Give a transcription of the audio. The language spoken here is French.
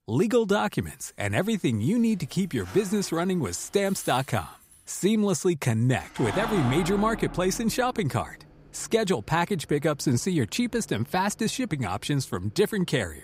legal documents, and everything you need to keep your business running with Stamps.com seamlessly connect with every major marketplace and shopping cart. Schedule package pickups and see your cheapest and fastest shipping options from different